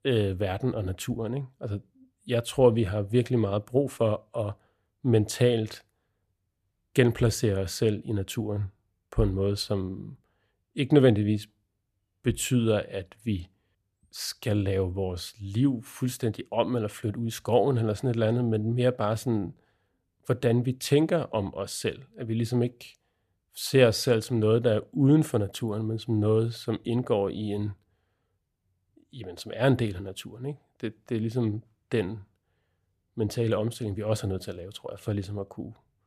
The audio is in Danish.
øh, verden og naturen. Ikke? Altså, jeg tror vi har virkelig meget brug for at mentalt genplacere os selv i naturen. På en måde, som ikke nødvendigvis betyder, at vi skal lave vores liv fuldstændig om, eller flytte ud i skoven, eller sådan et eller andet, men mere bare sådan, hvordan vi tænker om os selv. At vi ligesom ikke ser os selv som noget, der er uden for naturen, men som noget, som indgår i en, jamen, som er en del af naturen. Ikke? Det, det er ligesom den mentale omstilling, vi også har nødt til at lave, tror jeg, for ligesom at kunne,